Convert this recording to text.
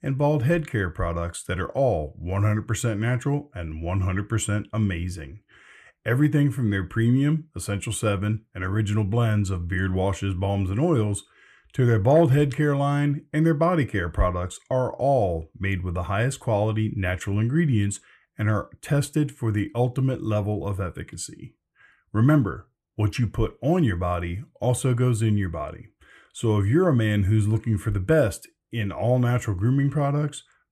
and bald head care products that are all 100% natural and 100% amazing. Everything from their premium, Essential 7, and original blends of beard washes, balms, and oils. To their bald head care line, and their body care products are all made with the highest quality natural ingredients and are tested for the ultimate level of efficacy. Remember, what you put on your body also goes in your body. So, if you're a man who's looking for the best in all natural grooming products,